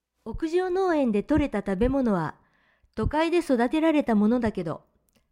屋上農園で採れた食べ物は都会で育てられたものだけど